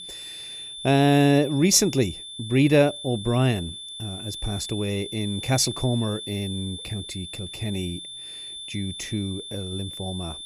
Uh, recently, Breda O'Brien. Uh, has passed away in Castlecomer in County Kilkenny, due to a lymphoma,